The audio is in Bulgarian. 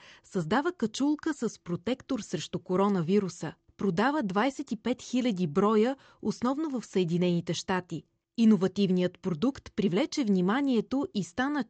създава качулка с протектор срещу коронавируса. Продава 25 000 броя, основно в Съединените щати. Иновативният продукт привлече вниманието и стана